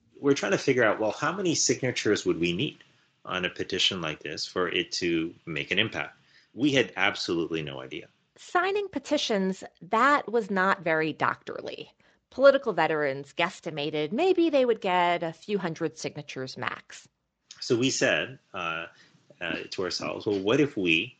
We're trying to figure out well, how many signatures would we need? On a petition like this, for it to make an impact. We had absolutely no idea. Signing petitions, that was not very doctorly. Political veterans guesstimated maybe they would get a few hundred signatures max. So we said uh, uh, to ourselves, well, what if we